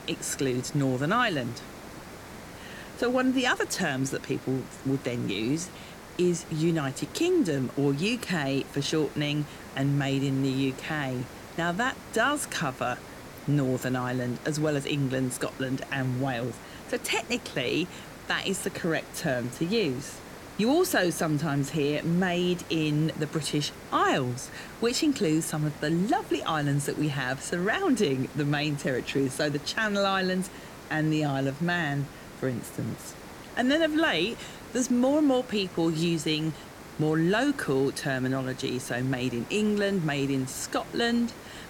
excludes Northern Ireland. So, one of the other terms that people would then use is United Kingdom or UK for shortening and made in the UK. Now, that does cover Northern Ireland as well as England, Scotland, and Wales. So, technically, that is the correct term to use you also sometimes hear made in the british isles which includes some of the lovely islands that we have surrounding the main territories so the channel islands and the isle of man for instance and then of late there's more and more people using more local terminology so made in england made in scotland